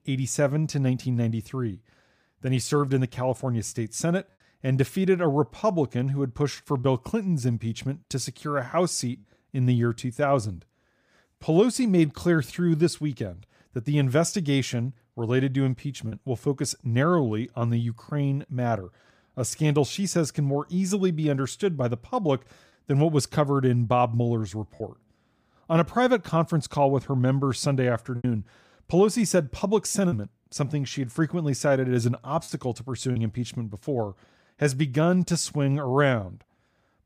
eighty seven to nineteen ninety three then he served in the california state senate. And defeated a Republican who had pushed for Bill Clinton's impeachment to secure a House seat in the year 2000. Pelosi made clear through this weekend that the investigation related to impeachment will focus narrowly on the Ukraine matter, a scandal she says can more easily be understood by the public than what was covered in Bob Mueller's report. On a private conference call with her members Sunday afternoon, Pelosi said public sentiment, something she had frequently cited as an obstacle to pursuing impeachment before, has begun to swing around.